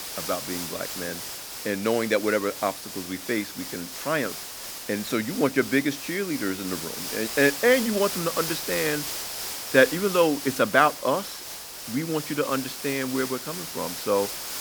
about being black men and knowing that whatever obstacles we face, we can triumph. And so, you want your biggest cheerleaders in the room and, and, and you want them to understand. That even though it's about us, we want you to understand where we're coming from. So